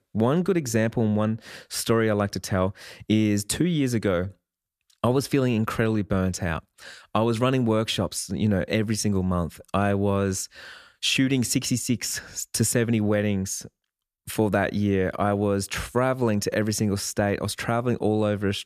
One good example and one story I like to tell is 2 years ago, I was feeling incredibly burnt out. I was running workshops, you know, every single month. I was shooting 66 to 70 weddings for that year i was traveling to every single state i was traveling all over